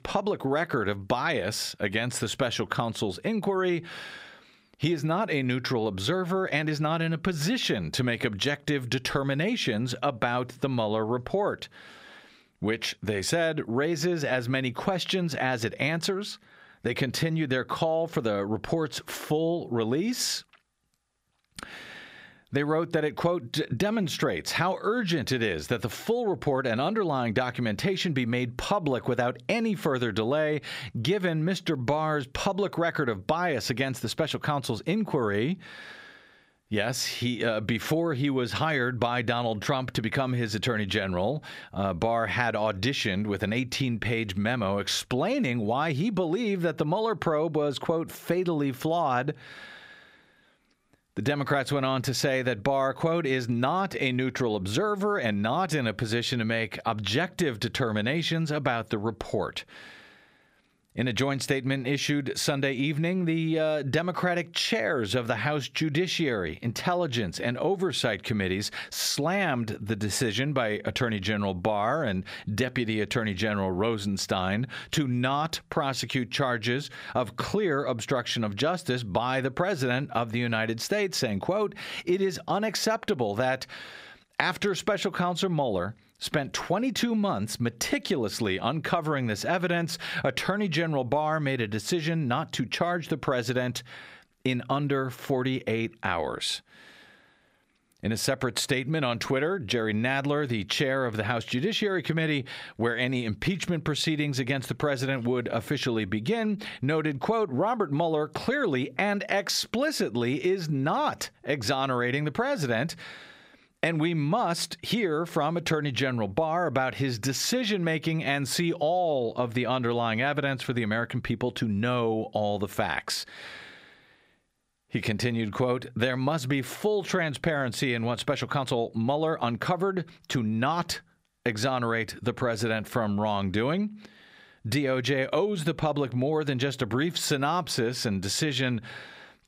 public record of bias against the special counsel's inquiry he is not a neutral observer and is not in a position to make objective determinations about the mueller report which they said raises as many questions as it answers they continued their call for the report's full release. They wrote that it, quote, demonstrates how urgent it is that the full report and underlying documentation be made public without any further delay, given Mr. Barr's public record of bias against the special counsel's inquiry. Yes, he, uh, before he was hired by Donald Trump to become his attorney general, uh, Barr had auditioned with an 18 page memo explaining why he believed that the Mueller probe was, quote, fatally flawed. The Democrats went on to say that Barr, quote, is not a neutral observer and not in a position to make objective determinations about the report in a joint statement issued sunday evening the uh, democratic chairs of the house judiciary intelligence and oversight committees slammed the decision by attorney general barr and deputy attorney general rosenstein to not prosecute charges of clear obstruction of justice by the president of the united states saying quote it is unacceptable that after special counsel mueller spent 22 months meticulously uncovering this evidence attorney general barr made a decision not to charge the president in under 48 hours in a separate statement on twitter jerry nadler the chair of the house judiciary committee where any impeachment proceedings against the president would officially begin noted quote robert mueller clearly and explicitly is not exonerating the president and we must hear from attorney general barr about his decision making and see all of the underlying evidence for the american people to know all the facts he continued quote there must be full transparency in what special counsel Mueller uncovered to not exonerate the president from wrongdoing doj owes the public more than just a brief synopsis and decision